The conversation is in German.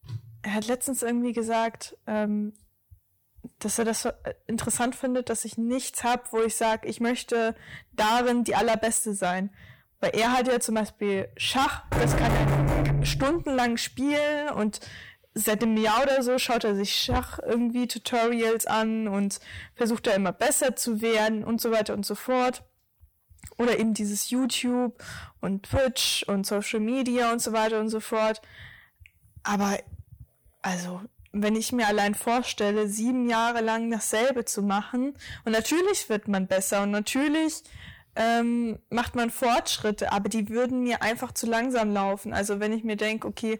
er hat letztens irgendwie gesagt, ähm, dass er das interessant findet, dass ich nichts habe, wo ich sage, ich möchte darin die allerbeste sein. Weil er hat ja zum Beispiel Schach, das kann er stundenlang spielen und Seit einem Jahr oder so schaut er sich Schach irgendwie Tutorials an und versucht er immer besser zu werden und so weiter und so fort. Oder eben dieses YouTube und Twitch und Social Media und so weiter und so fort. Aber also wenn ich mir allein vorstelle, sieben Jahre lang dasselbe zu machen, und natürlich wird man besser und natürlich ähm, macht man Fortschritte, aber die würden mir einfach zu langsam laufen. Also wenn ich mir denke, okay,